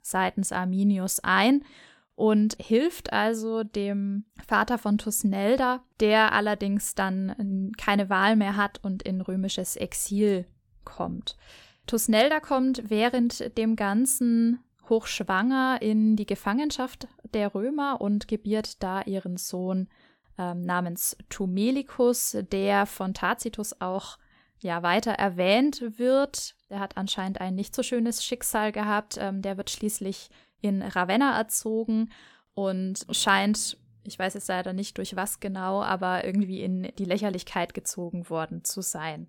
seitens Arminius ein und hilft also dem Vater von Tusnelda, der allerdings dann keine Wahl mehr hat und in römisches Exil kommt. Tusnelda kommt während dem ganzen hochschwanger in die Gefangenschaft der Römer und gebiert da ihren Sohn äh, namens Tumelicus, der von Tacitus auch ja, weiter erwähnt wird. Der hat anscheinend ein nicht so schönes Schicksal gehabt. Ähm, der wird schließlich in Ravenna erzogen und scheint, ich weiß es leider nicht durch was genau, aber irgendwie in die Lächerlichkeit gezogen worden zu sein.